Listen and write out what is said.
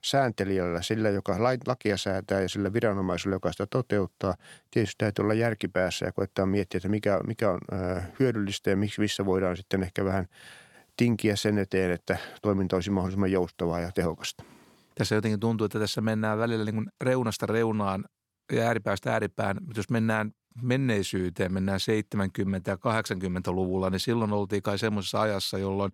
sääntelijällä, sillä, joka lakia säätää ja sillä viranomaisella, joka sitä toteuttaa, tietysti täytyy olla järkipäässä ja koettaa miettiä, että mikä, mikä on ää, hyödyllistä ja missä voidaan sitten ehkä vähän tinkiä sen eteen, että toiminta olisi mahdollisimman joustavaa ja tehokasta. Tässä jotenkin tuntuu, että tässä mennään välillä niin kuin reunasta reunaan ja ääripäästä ääripään, mutta jos mennään menneisyyteen, mennään 70- ja 80-luvulla, niin silloin oltiin kai semmoisessa ajassa, jolloin